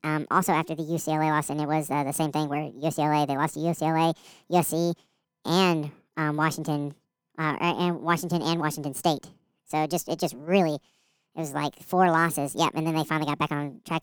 um, also after the ucla loss and it was uh, the same thing where ucla they lost to ucla usc and um, washington uh, and washington and washington state so just it just really it was like four losses yep and then they finally got back on track